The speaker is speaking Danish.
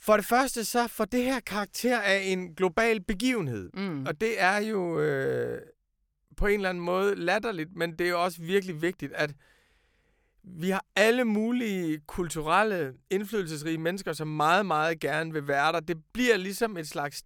For det første så, for det her karakter Af en global begivenhed mm. Og det er jo øh, På en eller anden måde latterligt Men det er jo også virkelig vigtigt, at Vi har alle mulige Kulturelle, indflydelsesrige Mennesker, som meget, meget gerne vil være der Det bliver ligesom et slags